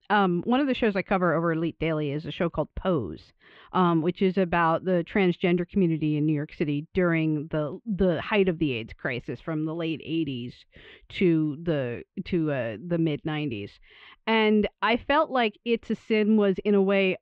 um, one of the shows I cover over Elite Daily is a show called Pose, um, which is about the transgender community in New York City during the the height of the AIDS crisis from the late '80s to the to uh the mid '90s. And I felt like It's a Sin was in a way